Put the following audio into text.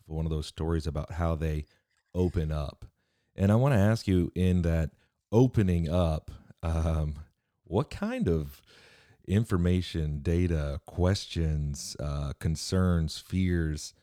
one of those stories about how they open up. And I want to ask you in that opening up, um, what kind of information, data, questions, uh, concerns, fears